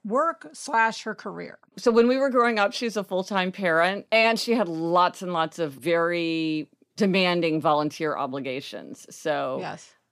work slash her career so when we were growing up she was a full-time parent and she had lots and lots of very demanding volunteer obligations so yes